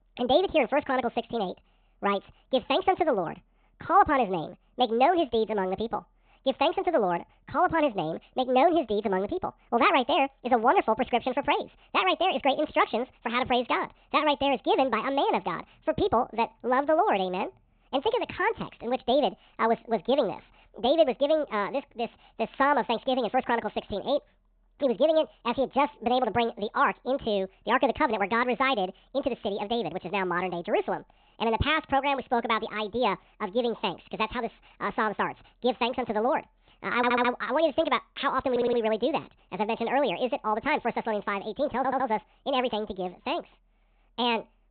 And David here in 1st Chronicles 16:8 writes, give thanks unto the Lord, call upon his name, make known his deeds among the people. Give thanks unto the Lord, call upon his name, make known his deeds among the people well that right there is a wonderful prescription for praise that right there is great instructions for how to praise god that right there is given by a man of god for people that love the lord amen and think of the context in which david uh, was was giving this david was giving uh, this this this psalm of thanksgiving in first chronicles 16 8 he was giving it as he had just been able to bring the ark into the ark of the covenant, where God resided, into the city of David, which is now modern-day Jerusalem. And in the past program, we spoke about the idea of giving thanks, because that's how this uh, psalm starts: "Give thanks unto the Lord." Uh, I, I want you to think about how often we really do that. As I've mentioned earlier, is it all the time? First Thessalonians five eighteen tells us, "In everything, to give thanks." and